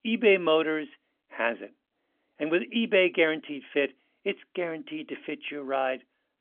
ebay motors has it and with ebay guaranteed fit it's guaranteed to fit your ride